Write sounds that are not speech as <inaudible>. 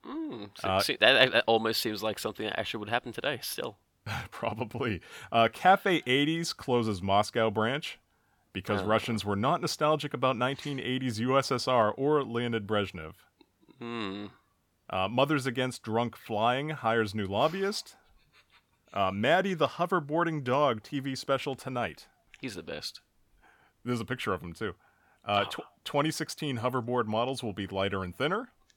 Mm, seems, uh, that, that almost seems like something that actually would happen today. Still. <laughs> Probably, uh, Cafe Eighties closes Moscow branch because um. Russians were not nostalgic about nineteen eighties USSR or Leonid Brezhnev. Mm. Uh, Mothers Against Drunk Flying hires new lobbyist. Uh, Maddie the Hoverboarding Dog TV special tonight. He's the best. There's a picture of him too. Uh, Twenty sixteen hoverboard models will be lighter and thinner,